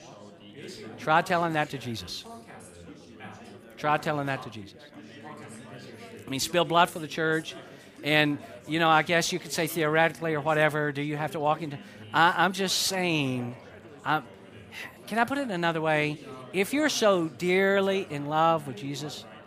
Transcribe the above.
try telling that to jesus try telling that to jesus i mean spill blood for the church and you know i guess you could say theoretically or whatever do you have to walk into I, i'm just saying I'm, can i put it another way if you're so dearly in love with jesus